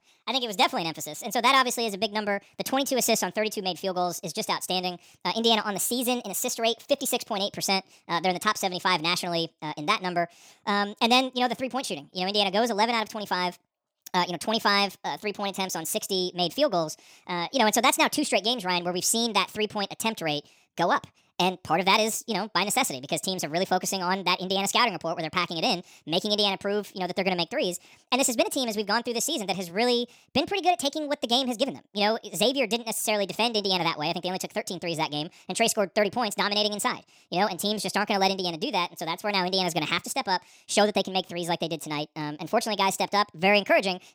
I think it was definitely an emphasis. And so that obviously is a big number. The 22 assists on 32 made field goals is just outstanding. Uh, Indiana on the season in assist rate 56.8 uh, percent. They're in the top 75 nationally uh, in that number. Um, and then, you know, the three point shooting. You know, Indiana goes 11 out of 25, uh, you know, 25 uh, three point attempts on 60 made field goals. Uh, you know, and so that's now two straight games, Ryan, where we've seen that three point attempt rate go up. And part of that is, you know, by necessity because teams are really focusing on that Indiana scouting report where they're packing it in, making Indiana prove, you know, that they're going to make threes. And this has been a team as we've gone through this season that has really been pretty good at taking what the game has given them you know Xavier didn't necessarily defend Indiana that way I think they only took 13 threes that game and Trey scored 30 points dominating inside you know and teams just aren't going to let Indiana do that and so that's where now Indiana is going to have to step up show that they can make threes like they did tonight um, and fortunately guys stepped up very encouraging